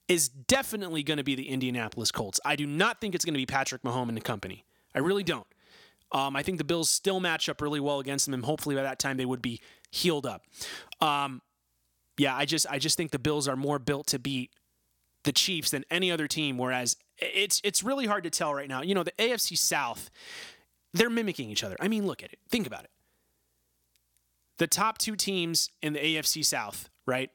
is definitely going to be the indianapolis colts i do not think it's going to be patrick mahomes and the company i really don't um, i think the bills still match up really well against them and hopefully by that time they would be healed up um, yeah I just, I just think the bills are more built to beat the chiefs than any other team whereas it's, it's really hard to tell right now you know the afc south they're mimicking each other. I mean, look at it. Think about it. The top two teams in the AFC South, right?